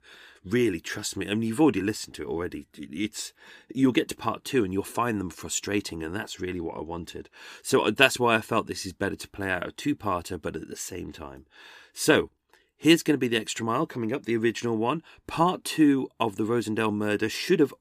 Really, trust me. I mean, you've already listened to it already. It's you'll get to part two and you'll find them frustrating, and that's really what I wanted. So that's why I felt this is better to play out a two parter, but at the same time. So Here's going to be the extra mile coming up, the original one. Part two of the Rosendale murder should have